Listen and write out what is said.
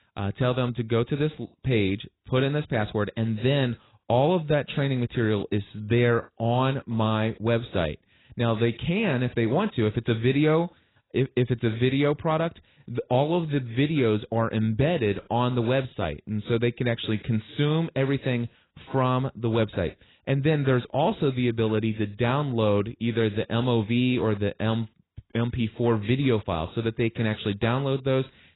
uh, tell them to go to this page, put in this password, and then all of that training material is there on my website. Now they can, if they want to, if it's a video. If it's a video product, all of the videos are embedded on the website. And so they can actually consume everything from the website. And then there's also the ability to download either the MOV or the MP4 video files so that they can actually download those.